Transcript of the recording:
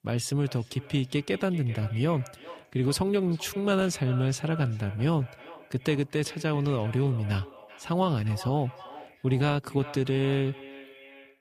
말씀을 더 깊이 있게 깨닫는다면, 그리고 성령 충만한 삶을 살아간다면, 그때그때 그때 찾아오는 어려움이나 상황 안에서 우리가 그것들을